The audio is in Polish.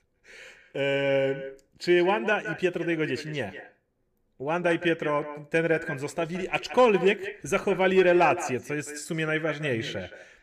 E, czy Wanda i Pietro to jego dzieci? Nie. Wanda i Pietro ten retkon zostawili, aczkolwiek zachowali relację, co jest w sumie najważniejsze.